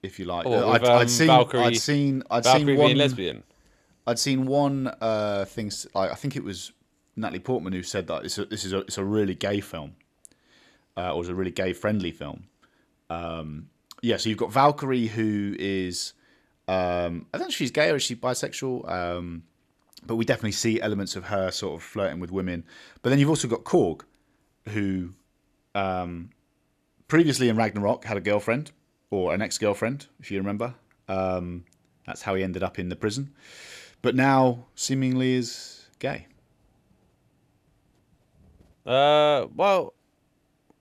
if you like oh, I, with, I'd, um, I'd seen, Valkyrie, I'd seen, I'd seen one being lesbian i'd seen one uh, thing I, I think it was Natalie Portman who said that it's a, this is a, it's a really gay film uh, or it's a really gay friendly film um, yeah so you've got Valkyrie who is um, I don't know if she's gay or is she bisexual um, but we definitely see elements of her sort of flirting with women but then you've also got Korg who um, previously in Ragnarok had a girlfriend or an ex-girlfriend if you remember um, that's how he ended up in the prison but now seemingly is gay uh well